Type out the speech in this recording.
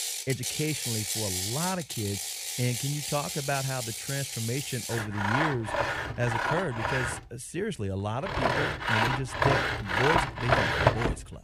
educationally for a lot of kids and can you talk about how the transformation over the years has occurred because uh, seriously, a lot of people when they just think boys, they think the boys'